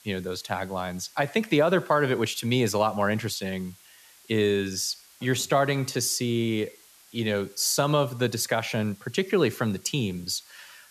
you know, those taglines. I think the other part of it, which to me is a lot more interesting, is you're starting to see, you know, some of the discussion, particularly from the teams.